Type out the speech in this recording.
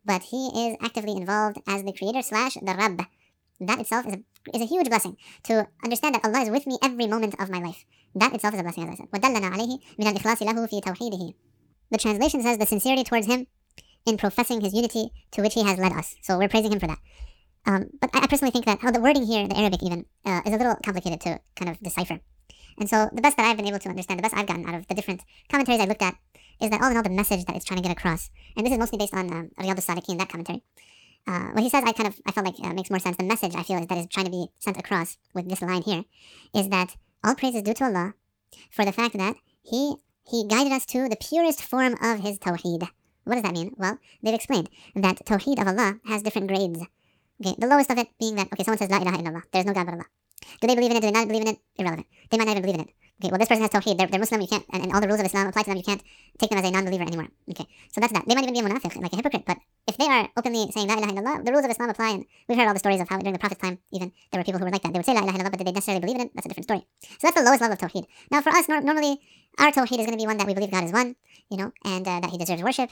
but he is actively involved as the creator slash the Rab. That itself is a is a huge blessing to understand that Allah is with me every moment of my life. That itself is a blessing, as I said. The translation says, the sincerity towards him in professing his unity to which he has led us. So we're praising him for that. Um, but I, I personally think that oh, the wording here, the Arabic even, uh, is a little complicated to kind of decipher. And so the best that I've been able to understand, the best I've gotten out of the different. Commentaries I looked at is that all in all the message that it's trying to get across, and this is mostly based on um, Riyad al in that commentary. Uh, what he says, I kind of I felt like uh, makes more sense. The message I feel is that is trying to be sent across with this line here, is that all praise is due to Allah, for the fact that He He guided us to the purest form of His Tawhid what does that mean well they've explained that tawheed of allah has different grades okay the lowest of it being that okay someone says la ilaha illallah there is no god but allah do they believe in it do they not believe in it irrelevant they might not even believe in it okay well this person has tawheed they're muslim you can't and all the rules of islam apply to them you can't take them as a non-believer anymore okay so that's that they might even be a munafiq like a hypocrite but if they are openly saying, La ilaha illallah, the rules of Islam apply. And we've heard all the stories of how during the Prophet's time, even there were people who were like that. They would say, La ilaha illallah, but did they necessarily believe in it? That's a different story. So that's the lowest level of tawheed. Now, for us, normally, our tawheed is going to be one that we believe God is one, you know, and uh, that He deserves worship.